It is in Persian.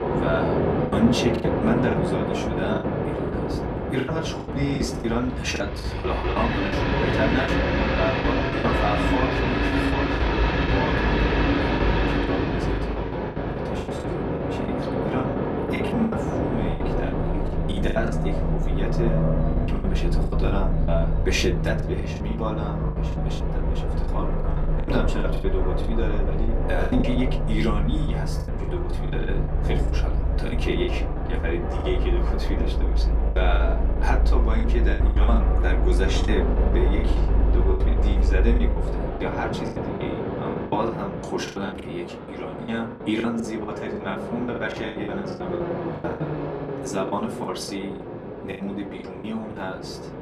و آنچه که من در زاده شدم ایران هست ایران حالش خوب نیست ایران شاید حالا حالا هم حالش بهتر نشه ولی به هر ایران فقط خاک نیست خاک رو باد میبره ایران کتاب نیست کتاب با آتشی سوزانده میشه ایران یک مفهومه یک در یک ایده است یک هویت که من بهش اعتقاد دارم و به شدت بهش میبالم بهش، به شدت بهش افتخار میکنم نمیدونم چرا رابطه به دو قطبی داره ولی از اینکه یک ایرانی هستم که دو قطبی داره خیلی خوشحالم تا اینکه یک یه نفر دیگه ای که دو قطبی داشته باشه و حتی با اینکه در ایران در گذشته به یک دو گطبی دیو زده میگفتند یا هر چیز دیگه ای من باز هم خوشحالم که یک ایرانی ام ایران زیباترین مفهوم بشریه به نظر من و زبان فارسی نمود بیرونی اون هست